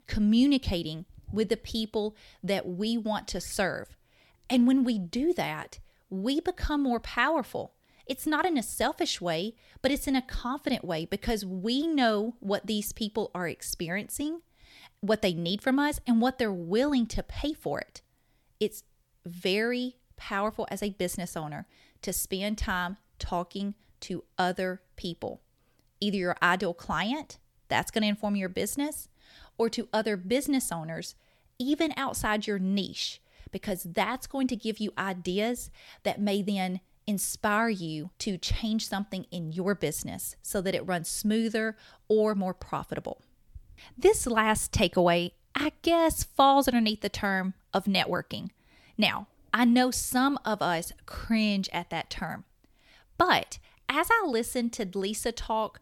communicating with the people that we want to serve. And when we do that, we become more powerful. It's not in a selfish way, but it's in a confident way because we know what these people are experiencing, what they need from us, and what they're willing to pay for it. It's very powerful as a business owner to spend time talking to other people, either your ideal client, that's going to inform your business, or to other business owners, even outside your niche, because that's going to give you ideas that may then. Inspire you to change something in your business so that it runs smoother or more profitable. This last takeaway, I guess, falls underneath the term of networking. Now, I know some of us cringe at that term, but as I listened to Lisa talk,